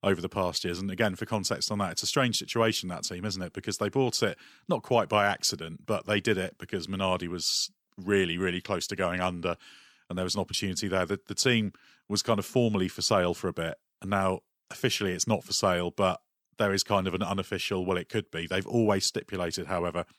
over the past years? And again, for context on that, it's a strange situation, that team, isn't it? Because they bought it, not quite by accident, but they did it because Minardi was really, really close to going under and there was an opportunity there. The, the team was kind of formally for sale for a bit, and now officially it's not for sale, but there is kind of an unofficial, well, it could be. They've always stipulated, however...